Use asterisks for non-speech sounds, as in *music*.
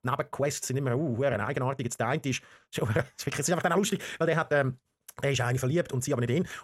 Nebenquests sind immer, uh, ein Der eine ist. Es *laughs* ist einfach dann auch lustig, weil der hat. Ähm, er ist auch eine verliebt und sie aber nicht ihn